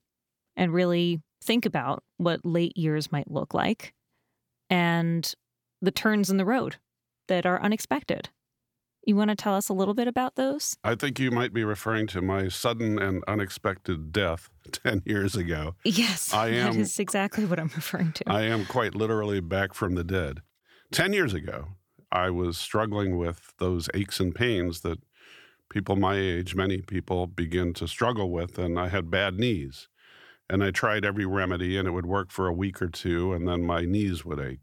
and really think about what late years might look like and the turns in the road that are unexpected. You want to tell us a little bit about those? I think you might be referring to my sudden and unexpected death ten years ago. Yes. I am that is exactly what I'm referring to. I am quite literally back from the dead. Ten years ago, I was struggling with those aches and pains that people my age, many people, begin to struggle with, and I had bad knees. And I tried every remedy and it would work for a week or two and then my knees would